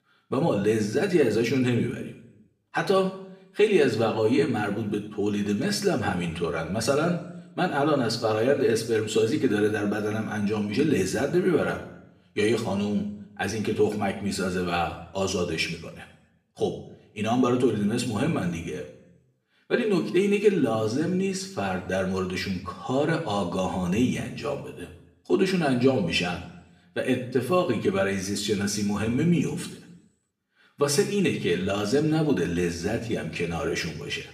و ما لذتی ازشون نمیبریم. حتی خیلی از وقایع مربوط به تولید مثلم هم همین طورند. مثلا من الان از فرایند اسپرم سازی که داره در بدنم انجام میشه لذت نمیبرم یا یه خانوم از اینکه تخمک میسازه و آزادش میکنه. خب اینا هم برای تولید مثل مهم من دیگه ولی نکته اینه که لازم نیست فرد در موردشون کار آگاهانه ای انجام بده. خودشون انجام میشن و اتفاقی که برای زیست شناسی مهمه میفته. واسه اینه که لازم نبوده لذتی هم کنارشون باشه.